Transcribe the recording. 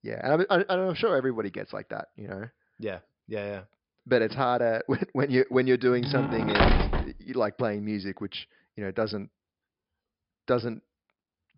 yeah, and I, I, I'm sure everybody gets like that, you know. Yeah, yeah, yeah. But it's harder when you when you're doing something and you like playing music, which you know doesn't doesn't